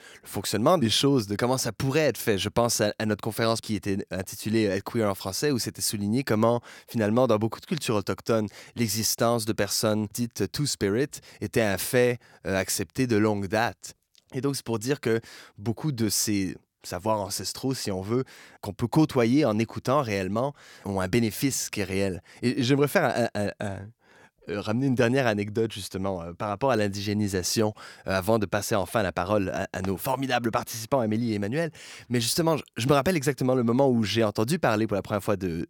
le fonctionnement des choses, de comment ça pourrait être fait. Je pense à, à notre conférence qui était intitulée « Être queer en français » où c'était souligné comment, finalement, dans beaucoup de cultures autochtones, l'existence de personnes dites « two-spirit » était un fait euh, accepté de longue date. Et donc, c'est pour dire que beaucoup de ces savoirs ancestraux, si on veut, qu'on peut côtoyer en écoutant réellement ont un bénéfice qui est réel. Et j'aimerais faire un... un, un, un ramener une dernière anecdote justement euh, par rapport à l'indigénisation euh, avant de passer enfin la parole à, à nos formidables participants Amélie et Emmanuel. Mais justement, je, je me rappelle exactement le moment où j'ai entendu parler pour la première fois du